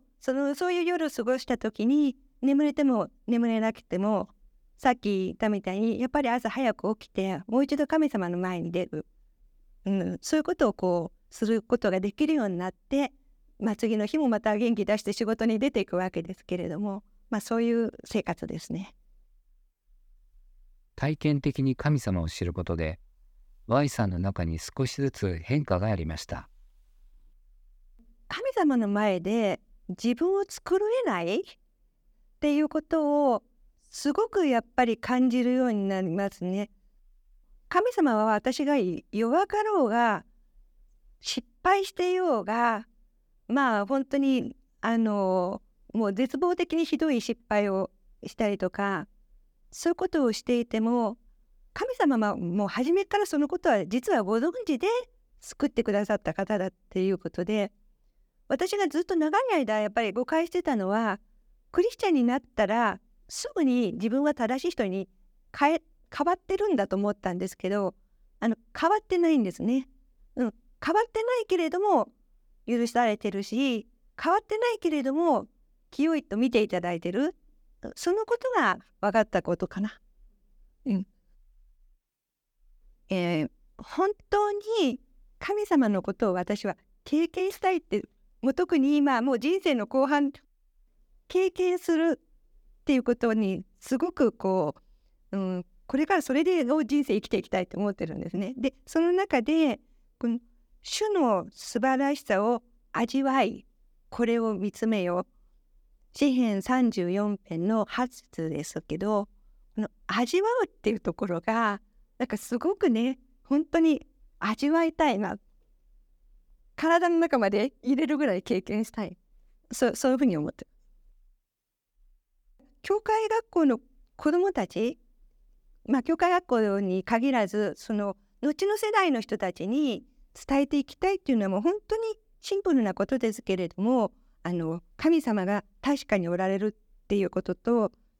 そ,のそういう夜を過ごした時に眠れても眠れなくてもさっき言ったみたいにやっぱり朝早く起きてもう一度神様の前に出る、うん、そういうことをこうすることができるようになって、まあ、次の日もまた元気出して仕事に出ていくわけですけれども、まあ、そういうい生活ですね体験的に神様を知ることで Y さんの中に少しずつ変化がありました。神様の前で自分を作れないっていうことをすごくやっぱり感じるようになりますね。神様は私が弱かろうが失敗してようが、まあ本当にあのもう絶望的にひどい失敗をしたりとか、そういうことをしていても神様はもう初めからそのことは実はご存知で救ってくださった方だっていうことで、私がずっと長い間、やっぱり誤解してたのは、クリスチャンになったら、すぐに自分は正しい人に変え、変わってるんだと思ったんですけど、あの変わってないんですね。うん、変わってないけれども、許されてるし、変わってないけれども、清いと見ていただいてる。そのことが分かったことかな。うん。えー、本当に神様のことを私は経験したいって。もう特に今もう人生の後半経験するっていうことにすごくこう、うん、これからそれを人生生きていきたいと思ってるんですね。でその中でこの「の素のらしさを味わいこれを見つめよう」紙三編34編の発説ですけどの「味わう」っていうところがなんかすごくね本当に味わいたいな。体の中まで入れるぐらい経験したい。そういうふうに思って。教会学校の子どもたち、まあ、教会学校に限らず、その後の世代の人たちに伝えていきたいというのはもう本当にシンプルなことですけれども、あの神様が確かにおられるということと